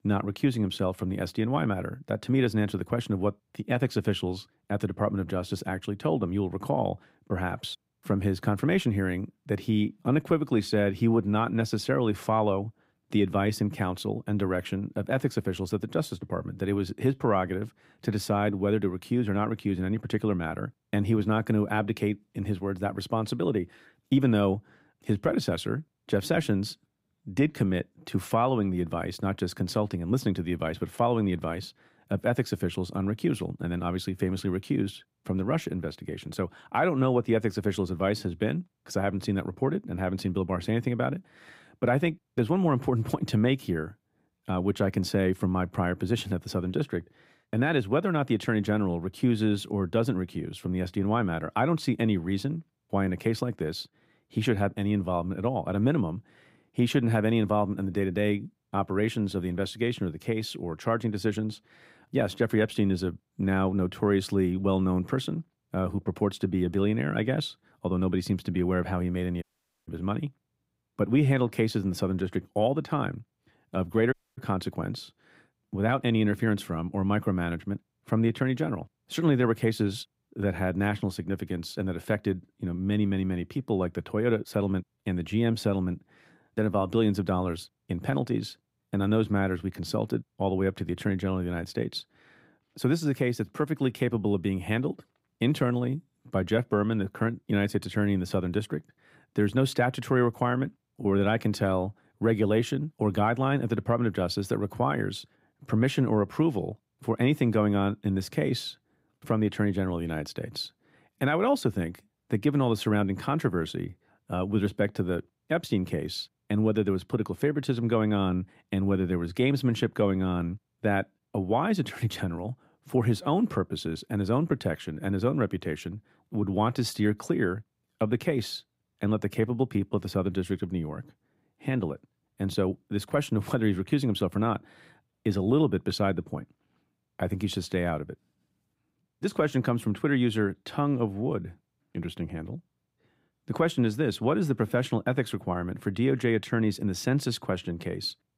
not recusing himself from the SDNY matter that to me doesn't answer the question of what the ethics officials at the Department of Justice actually told him you will recall perhaps from his confirmation hearing, that he unequivocally said he would not necessarily follow the advice and counsel and direction of ethics officials at the Justice Department, that it was his prerogative to decide whether to recuse or not recuse in any particular matter, and he was not going to abdicate, in his words, that responsibility, even though his predecessor, Jeff Sessions, did commit to following the advice, not just consulting and listening to the advice, but following the advice. Of ethics officials on recusal, and then obviously famously recused from the Russia investigation. So I don't know what the ethics official's advice has been because I haven't seen that reported and haven't seen Bill Barr say anything about it. But I think there's one more important point to make here, uh, which I can say from my prior position at the Southern District, and that is whether or not the Attorney General recuses or doesn't recuse from the SDNY matter, I don't see any reason why in a case like this he should have any involvement at all. At a minimum, he shouldn't have any involvement in the day to day operations of the investigation or the case or charging decisions. Yes, Jeffrey Epstein is a now notoriously well known person uh, who purports to be a billionaire, I guess, although nobody seems to be aware of how he made any of his money. But we handled cases in the Southern District all the time of greater consequence without any interference from or micromanagement from the Attorney General. Certainly, there were cases that had national significance and that affected you know, many, many, many people, like the Toyota settlement and the GM settlement that involved billions of dollars in penalties. And on those matters, we consulted all the way up to the Attorney General of the United States. So, this is a case that's perfectly capable of being handled internally by Jeff Berman, the current United States Attorney in the Southern District. There's no statutory requirement or that I can tell regulation or guideline of the Department of Justice that requires permission or approval for anything going on in this case from the Attorney General of the United States. And I would also think that given all the surrounding controversy uh, with respect to the Epstein case and whether there was political favoritism going on and whether there was gamesmanship going on, that a wise attorney general, for his own purposes and his own protection and his own reputation, would want to steer clear of the case and let the capable people of the southern district of new york handle it. and so this question of whether he's recusing himself or not is a little bit beside the point. i think he should stay out of it. this question comes from twitter user tongue of wood. interesting handle. the question is this. what is the professional ethics requirement for doj attorneys in the census question case,